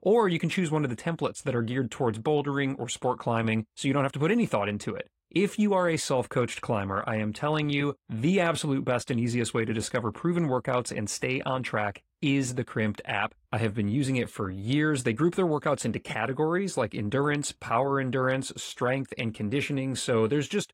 Or you can choose one of the templates that are geared towards bouldering or sport climbing, so you don't have to put any thought into it. If you are a self coached climber, I am telling you the absolute best and easiest way to discover proven workouts and stay on track. Is the crimped app. I have been using it for years. They group their workouts into categories like endurance, power endurance, strength, and conditioning. So there's just